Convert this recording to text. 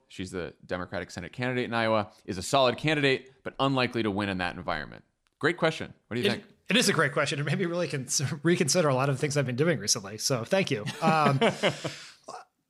she's the Democratic Senate candidate in Iowa, is a solid candidate, but unlikely to win in that environment. Great question. What do you it, think? It is a great question. It made me really cons- reconsider a lot of the things I've been doing recently. So thank you. Um,